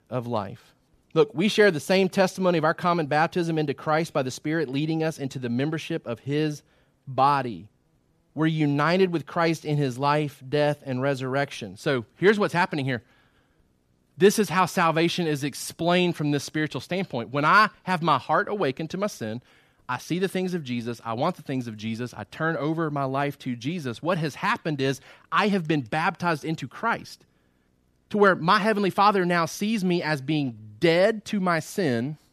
of life. Look, we share the same testimony of our common baptism into Christ by the Spirit leading us into the membership of his body. We're united with Christ in his life, death, and resurrection. So here's what's happening here. This is how salvation is explained from this spiritual standpoint. When I have my heart awakened to my sin, I see the things of Jesus, I want the things of Jesus, I turn over my life to Jesus. What has happened is I have been baptized into Christ to where my Heavenly Father now sees me as being dead to my sin